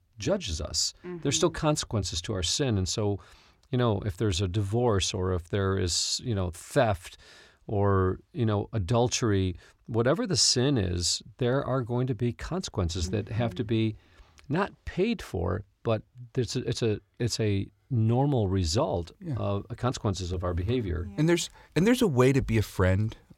judges us. Mm-hmm. There's still consequences to our sin. And so, you know, if there's a divorce or if there is, you know, theft or, you know, adultery, whatever the sin is, there are going to be consequences mm-hmm. that have to be not paid for, but it's a, it's a, it's a normal result of yeah. uh, consequences of our behavior and there's. and there's a way to be a friend